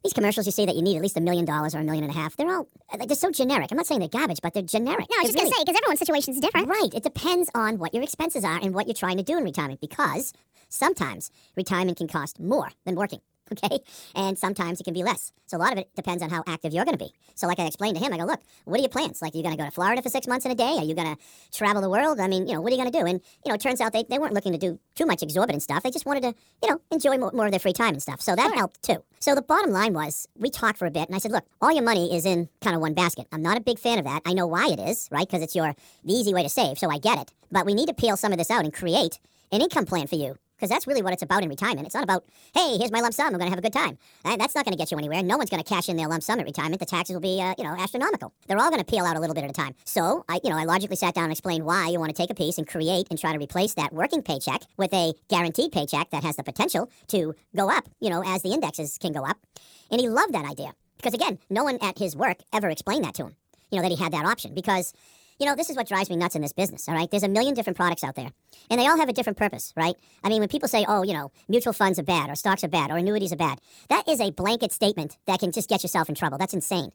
these commercials you see that you need at least a million dollars or a million and a half, they're all. Like they're so generic. I'm not saying they're garbage, but they're generic. No, I was just really, gonna say, because everyone's situation's different. Right. It depends on what your expenses are and what you're trying to do in retirement. Because sometimes retirement can cost more than working. Okay? And sometimes it can be less. So a lot of it depends on how active you're gonna be. So like I explained to him, I go, look, what are your plans? Like are you gonna go to Florida for six months in a day? Are you gonna travel the world i mean you know what are you going to do and you know it turns out they, they weren't looking to do too much exorbitant stuff they just wanted to you know enjoy more, more of their free time and stuff so that sure. helped too so the bottom line was we talked for a bit and i said look all your money is in kind of one basket i'm not a big fan of that i know why it is right because it's your the easy way to save so i get it but we need to peel some of this out and create an income plan for you because that's really what it's about in retirement. It's not about, hey, here's my lump sum. I'm going to have a good time. And that's not going to get you anywhere. No one's going to cash in their lump sum at retirement. The taxes will be, uh, you know, astronomical. They're all going to peel out a little bit at a time. So I, you know, I logically sat down and explained why you want to take a piece and create and try to replace that working paycheck with a guaranteed paycheck that has the potential to go up. You know, as the indexes can go up. And he loved that idea because, again, no one at his work ever explained that to him, you know, that he had that option. Because, you know, this is what drives me nuts in this business. All right. There's a million different products out there and they all have a different purpose, right? I mean, when people say, oh, you know, mutual funds are bad or stocks are bad or annuities are bad, that is a blanket statement that can just get yourself in trouble. That's insane